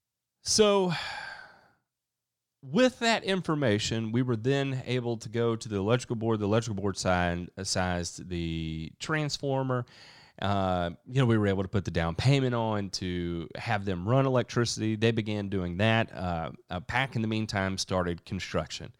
So. With that information, we were then able to go to the electrical board. The electrical board sized the transformer. Uh, you know, we were able to put the down payment on to have them run electricity. They began doing that. Uh, a pack in the meantime started construction,